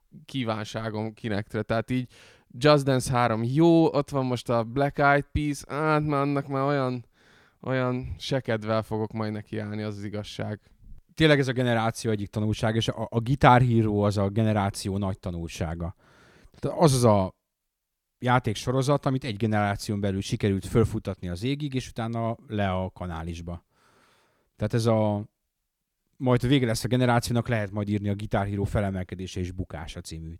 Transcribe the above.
kívánságom kinekre. Tehát így Just Dance 3 jó, ott van most a Black Eyed Peas, hát már annak már olyan, olyan sekedvel fogok majd nekiállni az, az igazság. Tényleg ez a generáció egyik tanulság, és a, a GITÁRHÍRÓ az a generáció nagy tanulsága. Tehát az az a játék sorozat, amit egy generáción belül sikerült fölfutatni az égig, és utána le a kanálisba. Tehát ez a... majd a Végre lesz a generációnak, lehet majd írni a GITÁRHÍRÓ felemelkedése és bukása című